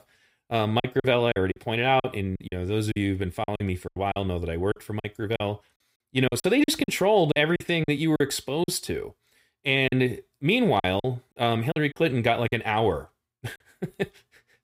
Um, Mike Gravel, I already pointed out, and you know, those of you who've been following me for a while know that I worked for Mike Gravel, you know, so they just controlled everything that you were exposed to, and meanwhile, um, Hillary Clinton got like an hour.